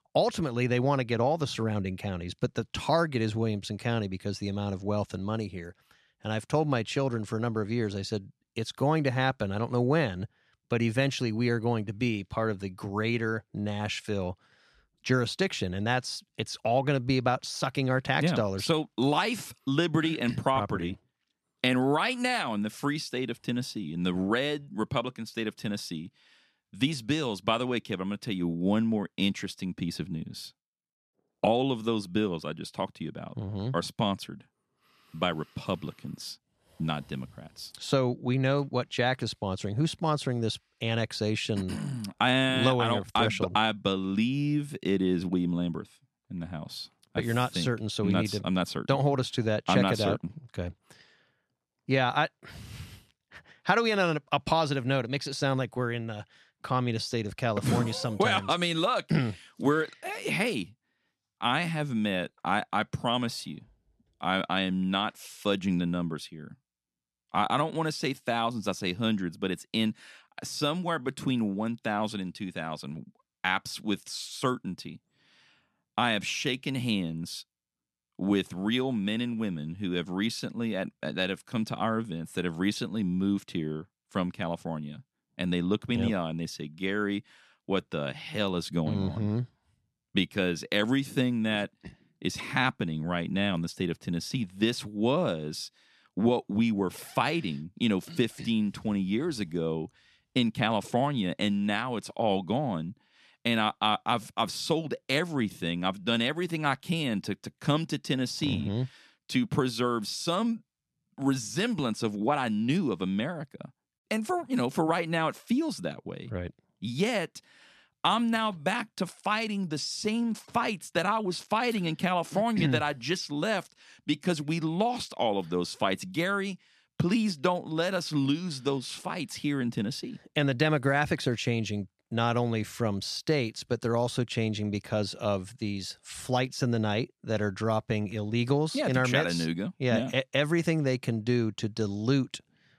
ultimately, they want to get all the surrounding counties, but the target is Williamson County because of the amount of wealth and money here. And I've told my children for a number of years, I said, it's going to happen. I don't know when, but eventually, we are going to be part of the greater Nashville jurisdiction. And that's it's all going to be about sucking our tax yeah. dollars. So, life, liberty, and property. property. And right now, in the free state of Tennessee, in the red Republican state of Tennessee, these bills—by the way, Kev—I'm going to tell you one more interesting piece of news. All of those bills I just talked to you about mm-hmm. are sponsored by Republicans, not Democrats. So we know what Jack is sponsoring. Who's sponsoring this annexation? I, I I believe it is William Lambert in the House. But I you're not think. certain, so we I'm need not, to. I'm not certain. Don't hold us to that. Check I'm not it certain. out. Okay. Yeah. I, how do we end on a positive note? It makes it sound like we're in the communist state of California sometime. Well, I mean, look, we're, hey, hey, I have met, I I promise you, I I am not fudging the numbers here. I, I don't want to say thousands, I say hundreds, but it's in somewhere between 1,000 and 2,000 apps with certainty. I have shaken hands with real men and women who have recently at, that have come to our events that have recently moved here from California and they look me yep. in the eye and they say Gary what the hell is going mm-hmm. on because everything that is happening right now in the state of Tennessee this was what we were fighting you know 15 20 years ago in California and now it's all gone and I, I, I've I've sold everything. I've done everything I can to to come to Tennessee mm-hmm. to preserve some resemblance of what I knew of America. And for you know for right now it feels that way. Right. Yet I'm now back to fighting the same fights that I was fighting in California that I just left because we lost all of those fights. Gary, please don't let us lose those fights here in Tennessee. And the demographics are changing. Not only from states, but they're also changing because of these flights in the night that are dropping illegals yeah, in our Chattanooga. Midst. Yeah, yeah, everything they can do to dilute.